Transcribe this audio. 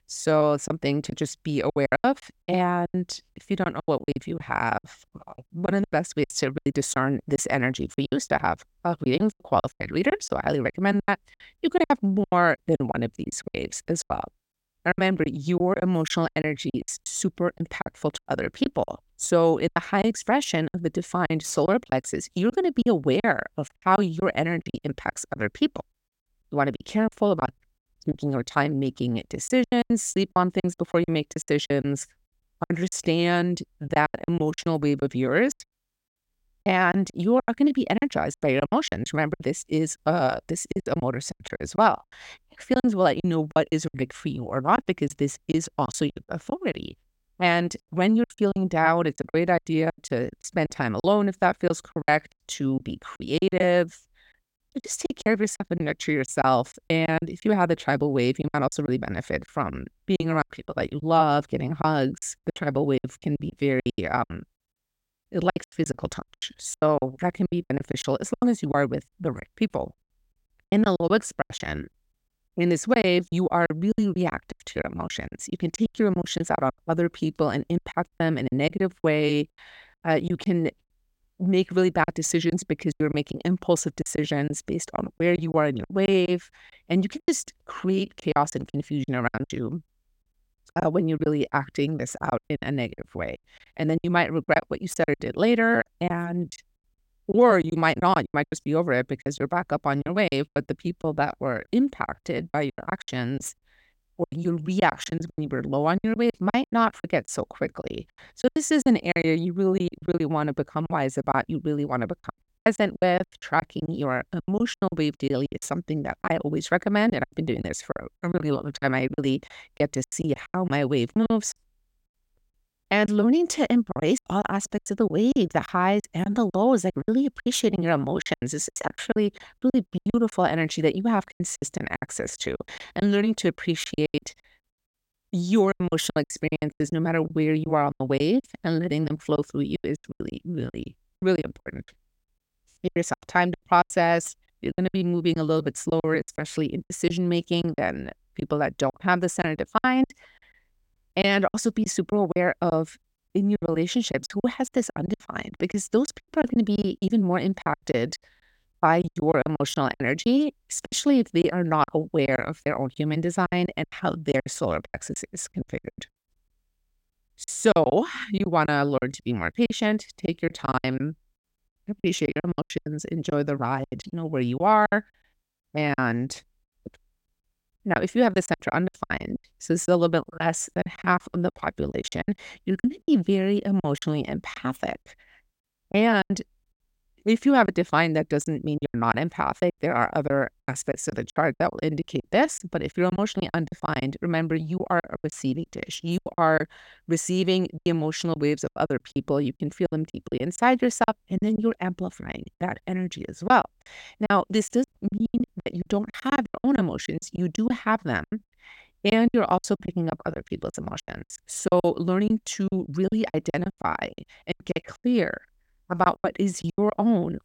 So, something to just be aware of. And if you don't know what wave you have, one of the best ways to really discern this energy for you is to have a reading with a qualified reader. So, I highly recommend that you could have more than one of these waves as well. And remember, your emotional energy is super impactful to other people. So, in the high expression of the defined solar plexus, you're going to be aware of how your energy impacts other people. You want to be careful about. Taking your time making decisions, sleep on things before you make decisions, understand that emotional wave of yours. And you are going to be energized by your emotions. Remember, this is a this is a motor center as well. Feelings will let you know what is good for you or not, because this is also your authority. And when you're feeling doubt, it's a great idea to spend time alone if that feels correct, to be creative so just take care of yourself and nurture yourself and if you have the tribal wave you might also really benefit from being around people that you love getting hugs the tribal wave can be very um, it likes physical touch so that can be beneficial as long as you are with the right people in a low expression in this wave you are really reactive to your emotions you can take your emotions out on other people and impact them in a negative way uh, you can Make really bad decisions because you're making impulsive decisions based on where you are in your wave. And you can just create chaos and confusion around you uh, when you're really acting this out in a negative way. And then you might regret what you said or did later. And, or you might not, you might just be over it because you're back up on your wave. But the people that were impacted by your actions. Or your reactions when you were low on your wave might not forget so quickly. So, this is an area you really, really wanna become wise about. You really wanna become present with. Tracking your emotional wave daily is something that I always recommend. And I've been doing this for a really long time. I really get to see how my wave moves. And learning to embrace all aspects of the wave, the highs and the lows, like really appreciating your emotions. This is actually really beautiful energy that you have consistent access to. And learning to appreciate your emotional experiences, no matter where you are on the wave, and letting them flow through you is really, really, really important. Give yourself time to process. You're going to be moving a little bit slower, especially in decision making, than people that don't have the center defined and also be super aware of in your relationships who has this undefined because those people are going to be even more impacted by your emotional energy especially if they are not aware of their own human design and how their solar plexus is configured so you want to learn to be more patient take your time appreciate your emotions enjoy the ride know where you are and Now, if you have the center undefined, so this is a little bit less than half of the population, you're going to be very emotionally empathic. And if you have it defined, that doesn't mean you're not empathic. There are other aspects of the chart that will indicate this. But if you're emotionally undefined, remember you are a receiving dish. You are receiving the emotional waves of other people. You can feel them deeply inside yourself. And then you're amplifying that energy as well. Now, this doesn't mean that you don't have your own emotions. You do have them. And you're also picking up other people's emotions. So learning to really identify and get clear. About what is your own